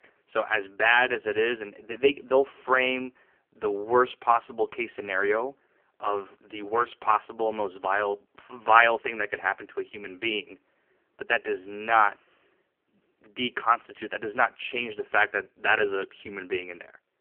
So as bad as it is, and they they'll frame the worst possible case scenario of the worst possible most vile vile thing that could happen to a human being, but that does not deconstitute that does not change the fact that that is a human being in there